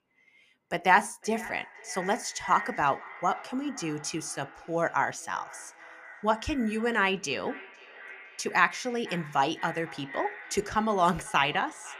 but that's different so let's talk about what can we do to support ourselves what can you and i do to actually invite other people to come alongside us